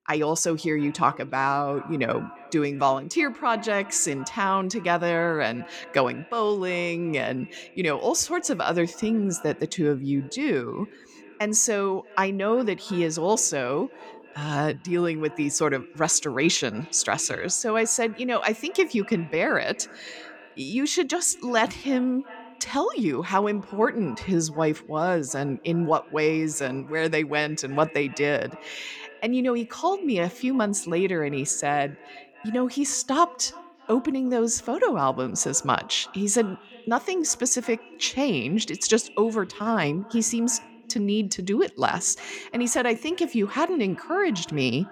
I also hear you talk about, you know, doing volunteer projects in town together and going bowling and, you know, all sorts of other things that the two of you do. And so I know that he is also uh, dealing with these sort of restoration stressors. So I said, You know, I think if you can bear it, you should just let him. Tell you how important his wife was and in what ways and where they went and what they did. And, you know, he called me a few months later and he said, you know, he stopped opening those photo albums as much. He said, nothing specific changed. It's just over time, he seems to need to do it less and he said i think if you hadn't encouraged me